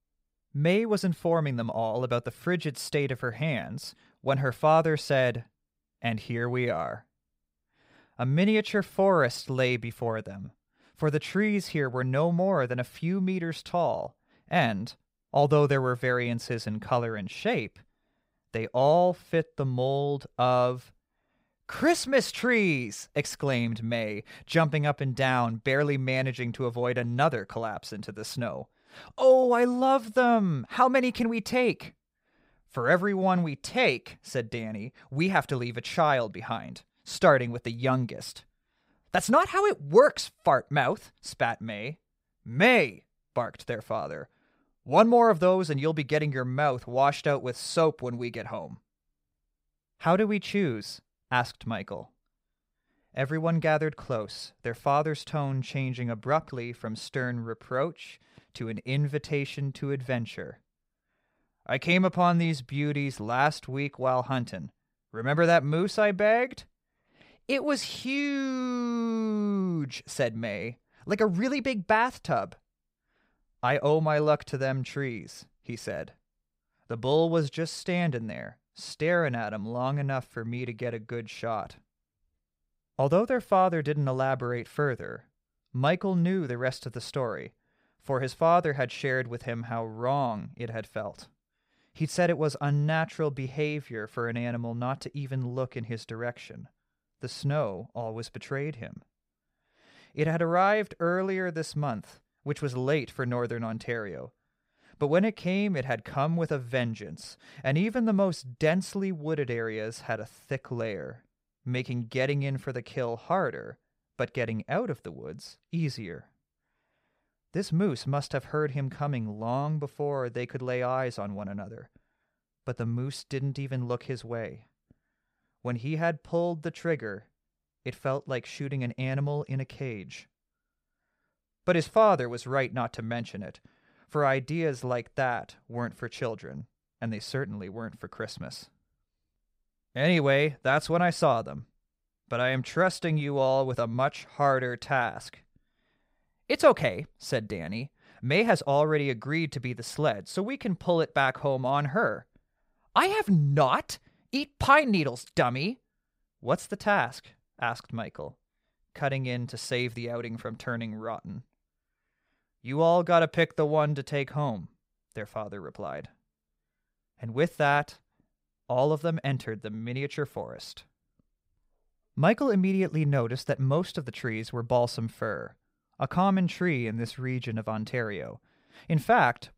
May was informing them all about the frigid state of her hands when her father said, And here we are. A miniature forest lay before them, for the trees here were no more than a few meters tall, and, although there were variances in color and shape, they all fit the mold of christmas trees exclaimed may jumping up and down barely managing to avoid another collapse into the snow oh i love them how many can we take for every one we take said danny we have to leave a child behind starting with the youngest that's not how it works fartmouth spat may may barked their father one more of those, and you'll be getting your mouth washed out with soap when we get home. How do we choose? asked Michael. Everyone gathered close, their father's tone changing abruptly from stern reproach to an invitation to adventure. I came upon these beauties last week while hunting. Remember that moose I begged? It was huge, said May, like a really big bathtub. I owe my luck to them trees, he said. The bull was just standing there, staring at him long enough for me to get a good shot. Although their father didn't elaborate further, Michael knew the rest of the story, for his father had shared with him how wrong it had felt. He'd said it was unnatural behavior for an animal not to even look in his direction. The snow always betrayed him. It had arrived earlier this month. Which was late for Northern Ontario. But when it came, it had come with a vengeance, and even the most densely wooded areas had a thick layer, making getting in for the kill harder, but getting out of the woods easier. This moose must have heard him coming long before they could lay eyes on one another, but the moose didn't even look his way. When he had pulled the trigger, it felt like shooting an animal in a cage. But his father was right not to mention it, for ideas like that weren't for children, and they certainly weren't for Christmas. Anyway, that's when I saw them. But I am trusting you all with a much harder task. It's okay, said Danny. May has already agreed to be the sled, so we can pull it back home on her. I have not! Eat pine needles, dummy! What's the task? asked Michael, cutting in to save the outing from turning rotten. You all got to pick the one to take home, their father replied. And with that, all of them entered the miniature forest. Michael immediately noticed that most of the trees were balsam fir, a common tree in this region of Ontario. In fact,